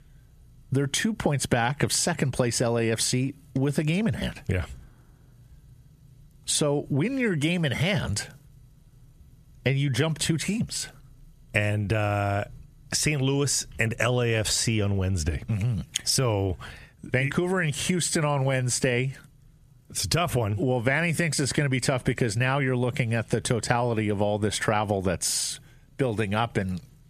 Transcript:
They're two points back of second place LAFC with a game in hand. Yeah. So win your game in hand and you jump two teams. And uh, St. Louis and LAFC on Wednesday. Mm-hmm. So. Vancouver and Houston on Wednesday. It's a tough one. Well, Vanny thinks it's going to be tough because now you're looking at the totality of all this travel that's building up, and